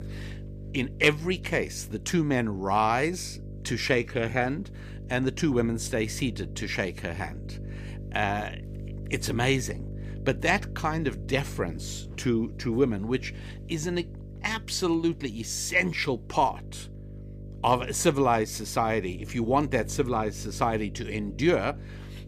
In every case, the two men rise to shake her hand and the two women stay seated to shake her hand. Uh, it's amazing. But that kind of deference to, to women, which is an. Absolutely essential part of a civilized society. If you want that civilized society to endure,